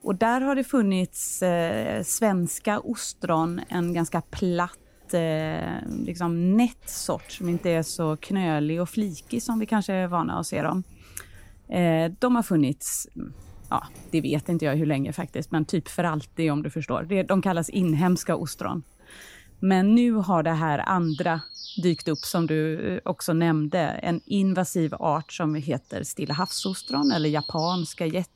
Och där har det funnits eh, svenska ostron, en ganska platt, eh, liksom nett sort som inte är så knölig och flikig som vi kanske är vana att se dem. Eh, de har funnits det vet inte jag hur länge faktiskt, men typ för alltid om du förstår. De kallas inhemska ostron. Men nu har det här andra dykt upp, som du också nämnde. En invasiv art som heter stillahavsostron eller japanska